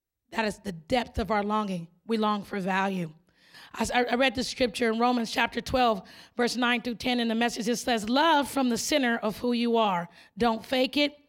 That is the depth of our longing. We long for value. I read the scripture in Romans chapter 12, verse 9 through 10, in the message. It says, Love from the center of who you are. Don't fake it.